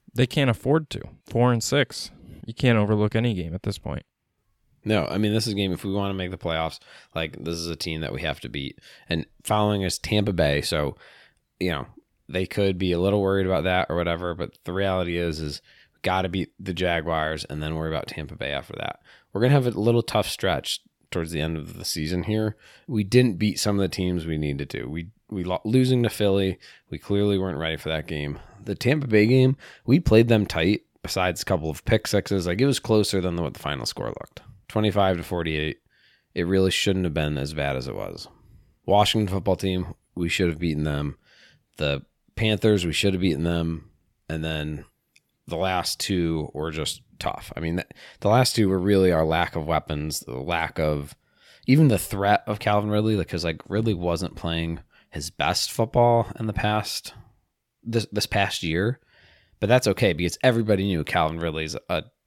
they can't afford to four and six. You can't overlook any game at this point. No, I mean this is a game. If we want to make the playoffs, like this is a team that we have to beat, and following us, Tampa Bay. So, you know. They could be a little worried about that or whatever, but the reality is, is we've got to beat the Jaguars and then worry about Tampa Bay after that. We're going to have a little tough stretch towards the end of the season here. We didn't beat some of the teams we needed to. We we Losing to Philly, we clearly weren't ready for that game. The Tampa Bay game, we played them tight, besides a couple of pick sixes. Like it was closer than the, what the final score looked 25 to 48. It really shouldn't have been as bad as it was. Washington football team, we should have beaten them. The Panthers we should have beaten them and then the last two were just tough. I mean the, the last two were really our lack of weapons, the lack of even the threat of Calvin Ridley because like Ridley wasn't playing his best football in the past this, this past year. But that's okay because everybody knew Calvin Ridley's a